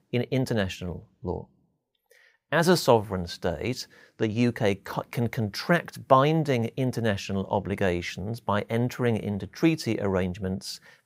in international law. As a sovereign state, the UK can contract binding international obligations by entering into treaty arrangements,